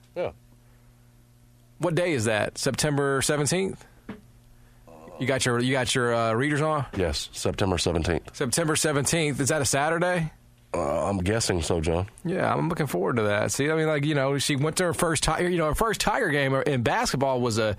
What day is that? September seventeenth. You got your you got your uh, readers on. Yes, September seventeenth. September seventeenth is that a Saturday? Uh, I'm guessing so, John. Yeah, I'm looking forward to that. See, I mean, like you know, she went to her first tiger, you know, her first tiger game in basketball was a